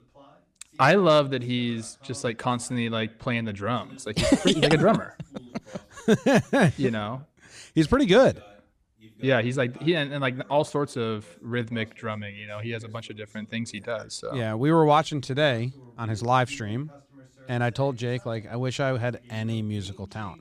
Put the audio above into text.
i love that he's just like constantly like playing the drums like, he's pretty yeah. like a drummer you know he's pretty good yeah, he's like he and, and like all sorts of rhythmic drumming. You know, he has a bunch of different things he does. So. Yeah, we were watching today on his live stream, and I told Jake like I wish I had any musical